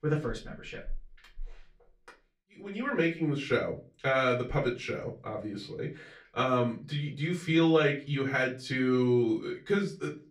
with a FIRST membership when you were making the show uh the puppet show obviously um do you, do you feel like you had to because the